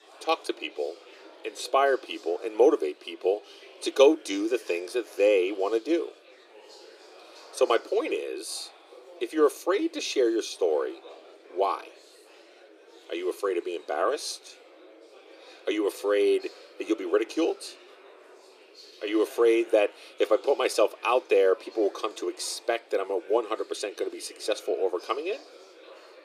talk to people inspire people and motivate people to go do the things that they want to do so my point is if you're afraid to share your story why are you afraid of being embarrassed are you afraid that you'll be ridiculed? Are you afraid that if I put myself out there, people will come to expect that I'm 100% going to be successful overcoming it?